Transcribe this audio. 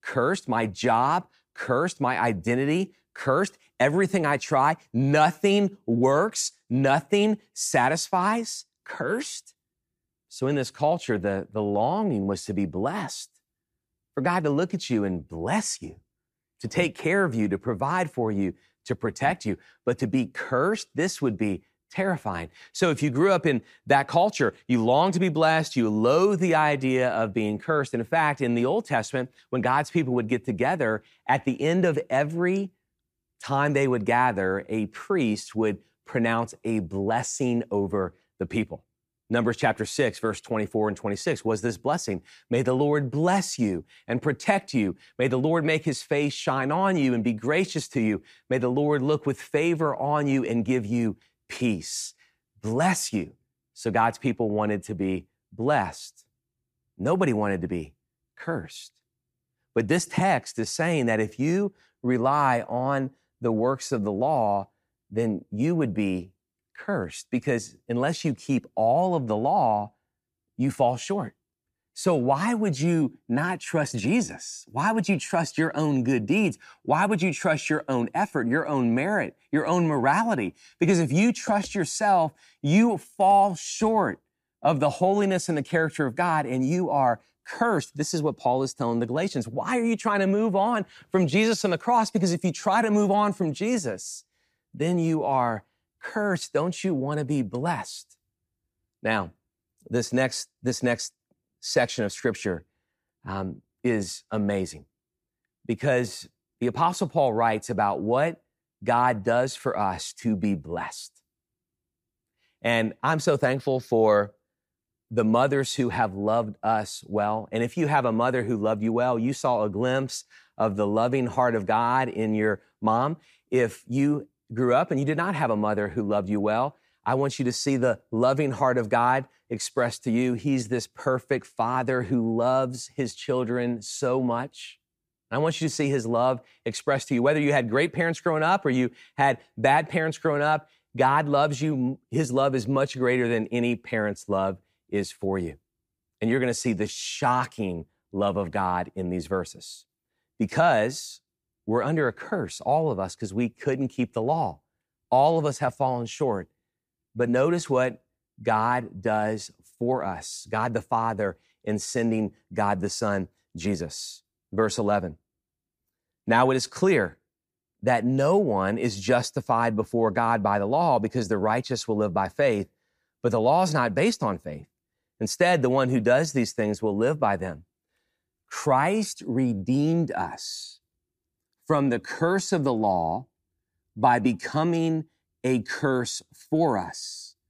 cursed. My job cursed. My identity cursed. Everything I try, nothing works. Nothing satisfies. Cursed. So in this culture, the, the longing was to be blessed, for God to look at you and bless you, to take care of you, to provide for you to protect you, but to be cursed, this would be terrifying. So if you grew up in that culture, you long to be blessed. You loathe the idea of being cursed. And in fact, in the Old Testament, when God's people would get together at the end of every time they would gather, a priest would pronounce a blessing over the people. Numbers chapter six, verse 24 and 26 was this blessing. May the Lord bless you and protect you. May the Lord make his face shine on you and be gracious to you. May the Lord look with favor on you and give you peace. Bless you. So God's people wanted to be blessed. Nobody wanted to be cursed. But this text is saying that if you rely on the works of the law, then you would be Cursed because unless you keep all of the law, you fall short. So, why would you not trust Jesus? Why would you trust your own good deeds? Why would you trust your own effort, your own merit, your own morality? Because if you trust yourself, you fall short of the holiness and the character of God and you are cursed. This is what Paul is telling the Galatians. Why are you trying to move on from Jesus on the cross? Because if you try to move on from Jesus, then you are. Curse, don't you want to be blessed? Now, this next, this next section of scripture um, is amazing because the Apostle Paul writes about what God does for us to be blessed. And I'm so thankful for the mothers who have loved us well. And if you have a mother who loved you well, you saw a glimpse of the loving heart of God in your mom. If you Grew up and you did not have a mother who loved you well. I want you to see the loving heart of God expressed to you. He's this perfect father who loves his children so much. I want you to see his love expressed to you. Whether you had great parents growing up or you had bad parents growing up, God loves you. His love is much greater than any parent's love is for you. And you're going to see the shocking love of God in these verses because. We're under a curse, all of us, because we couldn't keep the law. All of us have fallen short. But notice what God does for us. God the Father in sending God the Son, Jesus. Verse 11. Now it is clear that no one is justified before God by the law because the righteous will live by faith. But the law is not based on faith. Instead, the one who does these things will live by them. Christ redeemed us. From the curse of the law by becoming a curse for us.